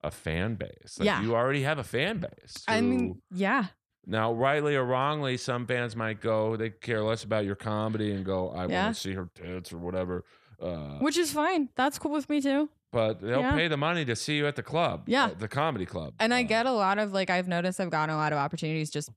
a fan base like, Yeah, you already have a fan base so- i mean yeah now rightly or wrongly some fans might go they care less about your comedy and go i yeah. want to see her dance or whatever uh, which is fine that's cool with me too but they'll yeah. pay the money to see you at the club yeah uh, the comedy club and uh, i get a lot of like i've noticed i've gotten a lot of opportunities just